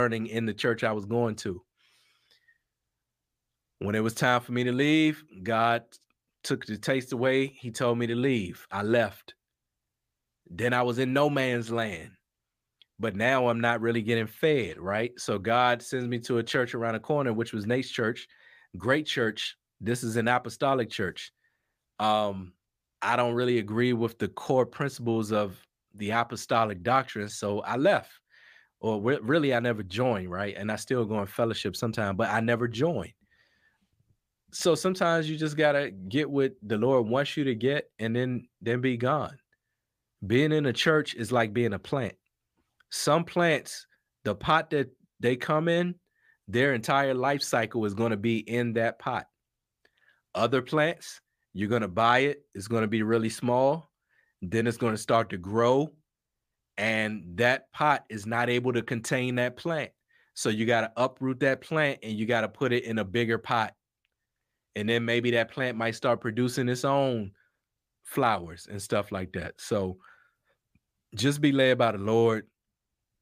in the church I was going to. When it was time for me to leave, God took the taste away. He told me to leave. I left. Then I was in no man's land but now i'm not really getting fed right so god sends me to a church around the corner which was nate's church great church this is an apostolic church um, i don't really agree with the core principles of the apostolic doctrine so i left or re- really i never joined right and i still go in fellowship sometimes but i never joined. so sometimes you just gotta get what the lord wants you to get and then then be gone being in a church is like being a plant some plants, the pot that they come in, their entire life cycle is going to be in that pot. Other plants, you're going to buy it, it's going to be really small. Then it's going to start to grow. And that pot is not able to contain that plant. So you got to uproot that plant and you got to put it in a bigger pot. And then maybe that plant might start producing its own flowers and stuff like that. So just be led by the Lord